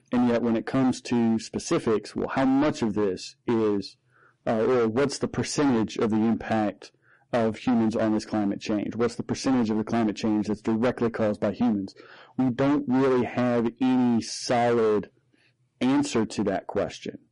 And yet, when it comes to specifics, well, how much of this is, uh, or what's the percentage of the impact of humans on this climate change? What's the percentage of the climate change that's directly caused by humans? We don't really have any solid answer to that question.